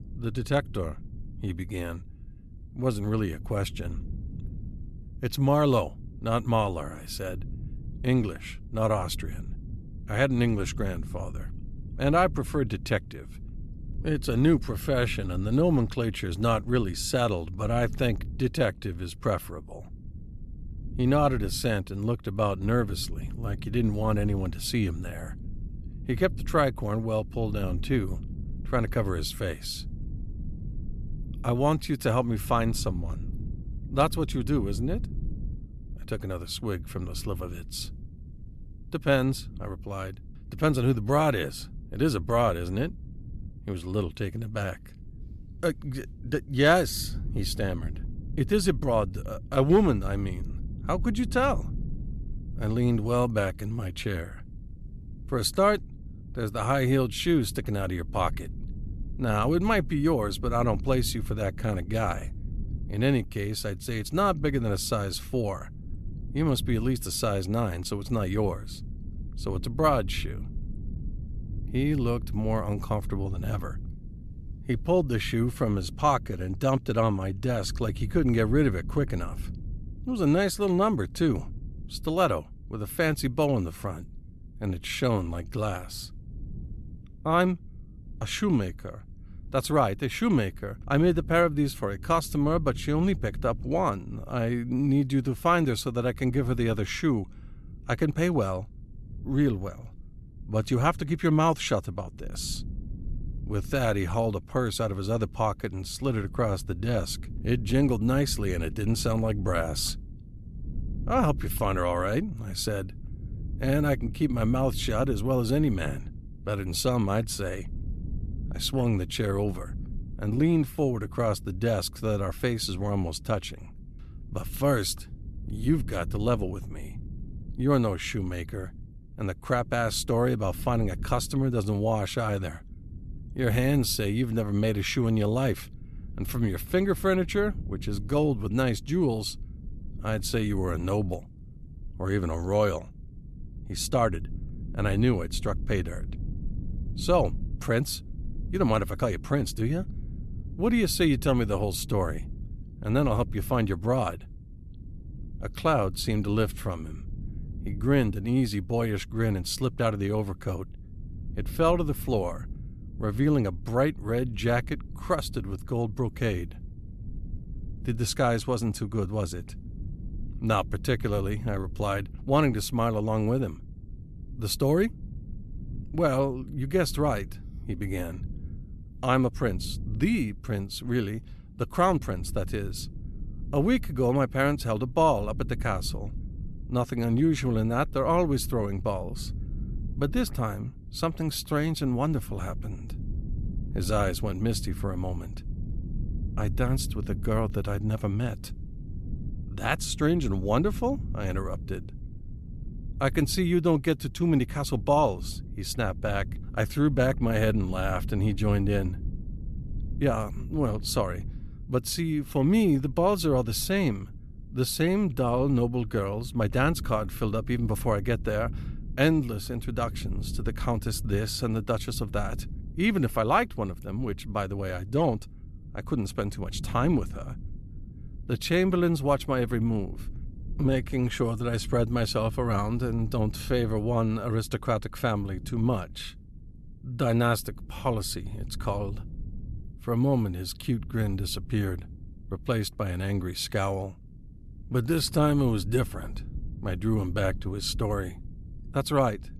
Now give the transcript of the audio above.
the detector, he began. It wasn't really a question. It's Marlowe, not Mahler, I said. English, not Austrian. I had an English grandfather. And I prefer detective. It's a new profession, and the nomenclature is not really settled, but I think detective is preferable. He nodded assent and looked about nervously, like he didn't want anyone to see him there. He kept the tricorn well pulled down too. Trying to cover his face. I want you to help me find someone. That's what you do, isn't it? I took another swig from the slivovitz. Depends, I replied. Depends on who the broad is. It is a broad, isn't it? He was a little taken aback. Uh, d- d- yes, he stammered. It is a broad, uh, a woman, I mean. How could you tell? I leaned well back in my chair. For a start, there's the high heeled shoe sticking out of your pocket. Now, it might be yours, but I don't place you for that kind of guy. In any case, I'd say it's not bigger than a size four. You must be at least a size nine, so it's not yours. So it's a broad shoe. He looked more uncomfortable than ever. He pulled the shoe from his pocket and dumped it on my desk like he couldn't get rid of it quick enough. It was a nice little number, too stiletto, with a fancy bow in the front, and it shone like glass. I'm a shoemaker. That's right, a shoemaker. I made a pair of these for a customer, but she only picked up one. I need you to find her so that I can give her the other shoe. I can pay well, real well. But you have to keep your mouth shut about this. With that, he hauled a purse out of his other pocket and slid it across the desk. It jingled nicely, and it didn't sound like brass. I'll help you find her all right, I said. And I can keep my mouth shut as well as any man. But in some, I'd say I swung the chair over and leaned forward across the desk so that our faces were almost touching. But first, you've got to level with me. You're no shoemaker, and the crap ass story about finding a customer doesn't wash either. Your hands say you've never made a shoe in your life, and from your finger furniture, which is gold with nice jewels, I'd say you were a noble, or even a royal. He started, and I knew I'd struck paydirt. So, Prince, you don't mind if I call you Prince, do you? What do you say you tell me the whole story, and then I'll help you find your broad? A cloud seemed to lift from him. He grinned an easy, boyish grin and slipped out of the overcoat. It fell to the floor, revealing a bright red jacket crusted with gold brocade. The disguise wasn't too good, was it? Not particularly, I replied, wanting to smile along with him. The story? Well, you guessed right, he began. I'm a prince, the prince really, the crown prince, that is. A week ago my parents held a ball up at the castle. Nothing unusual in that, they're always throwing balls. But this time something strange and wonderful happened. His eyes went misty for a moment. I danced with a girl that I'd never met. That's strange and wonderful! I interrupted. I can see you don't get to too many castle balls, he snapped back. I threw back my head and laughed, and he joined in. Yeah, well, sorry. But see, for me, the balls are all the same. The same dull, noble girls, my dance card filled up even before I get there, endless introductions to the Countess this and the Duchess of that. Even if I liked one of them, which, by the way, I don't, I couldn't spend too much time with her. The chamberlains watch my every move. Making sure that I spread myself around and don't favor one aristocratic family too much. Dynastic policy, it's called. For a moment, his cute grin disappeared, replaced by an angry scowl. But this time it was different. I drew him back to his story. That's right.